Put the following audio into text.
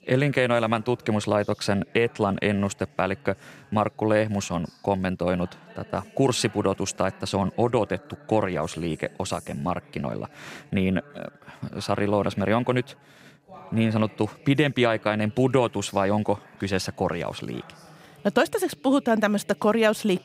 Elinkeinoelämän tutkimuslaitoksen Etlan ennustepäällikkö Markku Lehmus on kommentoinut tätä kurssipudotusta, että se on odotettu korjausliike osakemarkkinoilla. Niin Sari Lounasmeri, onko nyt niin sanottu pidempiaikainen pudotus vai onko kyseessä korjausliike? No toistaiseksi puhutaan tämmöistä